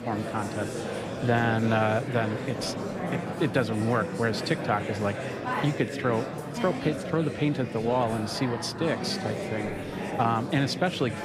content, then uh, then it's it it doesn't work. Whereas TikTok is like you could throw throw paint throw the paint at the wall and see what sticks type thing, um, and especially